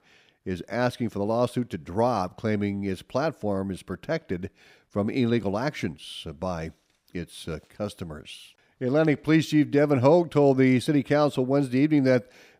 Is asking for the lawsuit to drop, claiming its platform is protected from illegal actions by its uh, customers. Atlantic Police Chief Devin Hoag told the City Council Wednesday evening that